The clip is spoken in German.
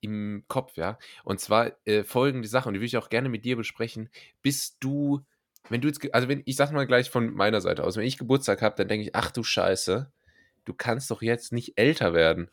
im Kopf, ja. Und zwar äh, folgende Sache. Und die würde ich auch gerne mit dir besprechen. Bist du, wenn du jetzt, also wenn ich sag mal gleich von meiner Seite aus, wenn ich Geburtstag habe, dann denke ich, ach du Scheiße, du kannst doch jetzt nicht älter werden.